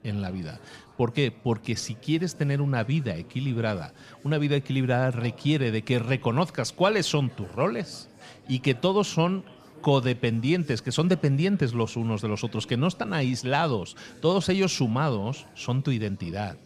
En la vida. ¿Por qué? Porque si quieres tener una vida equilibrada, una vida equilibrada requiere de que reconozcas cuáles son tus roles y que todos son codependientes, que son dependientes los unos de los otros, que no están aislados. Todos ellos sumados son tu identidad,